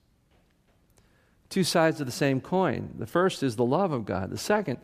Two sides of the same coin. The first is the love of God, the second,